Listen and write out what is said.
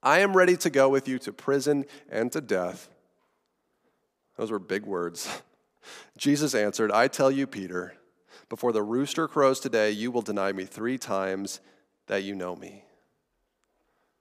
I am ready to go with you to prison and to death. Those were big words. Jesus answered, I tell you, Peter, before the rooster crows today, you will deny me three times that you know me.